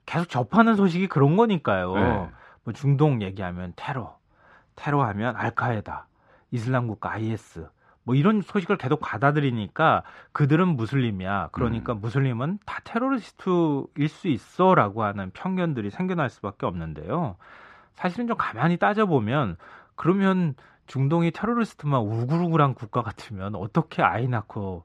계속 접하는 소식이 그런 거니까요. 네. 뭐 중동 얘기하면 테러. 테러하면 알카에다, 이슬람 국가 IS. 뭐 이런 소식을 계속 받아들이니까 그들은 무슬림이야. 그러니까 음. 무슬림은 다 테러리스트일 수 있어라고 하는 편견들이 생겨날 수밖에 없는데요. 사실은 좀 가만히 따져보면 그러면 중동이 테러리스트만 우글우글한 국가 같으면 어떻게 아이 낳고